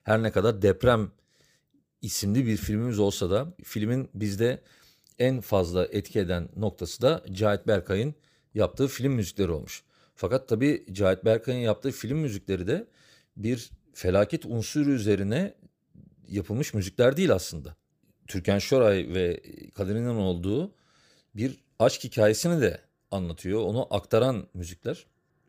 Her ne kadar deprem isimli bir filmimiz olsa da filmin bizde en fazla etki eden noktası da Cahit Berkay'ın yaptığı film müzikleri olmuş. Fakat tabi Cahit Berkay'ın yaptığı film müzikleri de bir felaket unsuru üzerine yapılmış müzikler değil aslında. Türkan Şoray ve Kadir'in olduğu bir aşk hikayesini de anlatıyor. Onu aktaran müzikler.